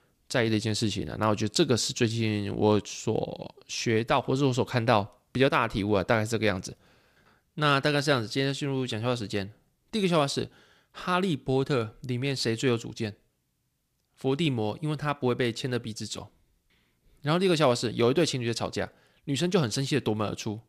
在意的一件事情了、啊。那我觉得这个是最近我所学到，或是我所看到比较大的体悟啊，大概是这个样子。那大概是这样子。今天进入讲笑话时间。第一个笑话是《哈利波特》里面谁最有主见？佛地魔，因为他不会被牵着鼻子走。然后，第一个笑话是，有一对情侣在吵架，女生就很生气的夺门而出